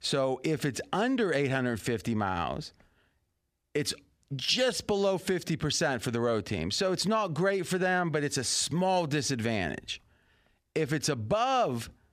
So if it's under 850 miles, it's just below 50% for the road team. So it's not great for them, but it's a small disadvantage. If it's above